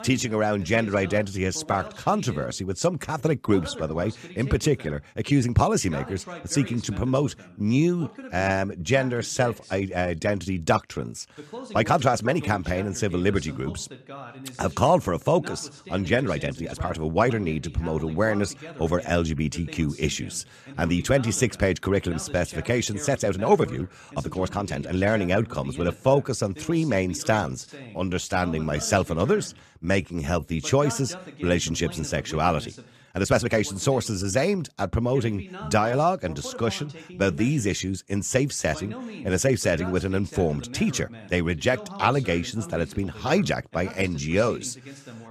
Teaching around gender identity has sparked controversy with some Catholic groups, by the way, in particular, accusing policymakers of seeking to promote new um, gender self identity doctrines. By contrast, many campaign and civil liberty groups have called for a focus on gender identity as part of a wider need to promote awareness over LGBTQ issues. And the 26 page curriculum specification sets out an overview of the course content and learning outcomes with a focus on three main stands understanding myself and others, making healthy choices, relationships, and sexuality. And the specification sources is aimed at promoting dialogue and discussion about these issues in safe setting, in a safe setting with an informed teacher. They reject allegations that it's been hijacked by NGOs.